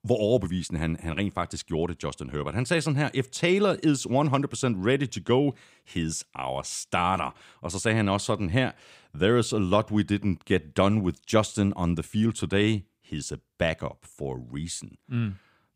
hvor overbevisende han, han rent faktisk gjorde det, Justin Herbert. Han sagde sådan her, If Taylor is 100% ready to go, he's our starter. Og så sagde han også sådan her, There is a lot we didn't get done with Justin on the field today. He's a backup for a reason. Mm.